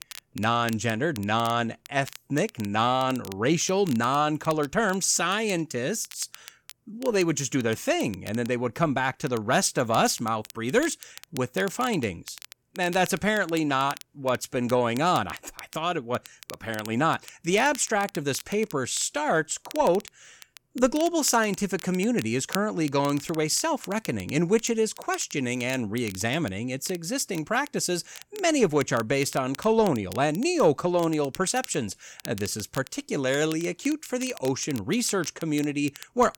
Non gendered, non ethnic, non racial, non color terms, scientists, well, they would just do their thing and then they would come back to the rest of us mouth breathers with their findings. And that's apparently not what's been going on. I, th- I thought it was apparently not. The abstract of this paper starts quote, the global scientific community is currently going through a self-reckoning in which it is questioning and re-examining its existing practices many of which are based on colonial and neo-colonial perceptions this is particularly acute for the ocean research community where